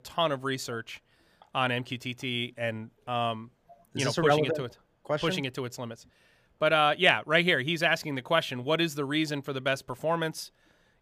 ton of research on MQTT and um, is you know pushing it to its question? pushing it to its limits but uh, yeah right here he's asking the question what is the reason for the best performance